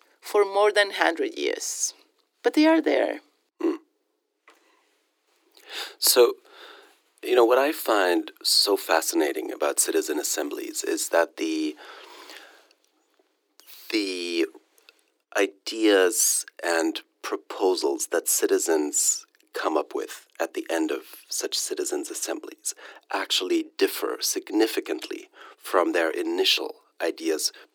for more than 100 years. But they are there. Mm. So, you know, what I find so fascinating about citizen assemblies is that the, the ideas and proposals that citizens come up with at the end of such citizens' assemblies actually differ significantly from their initial ideas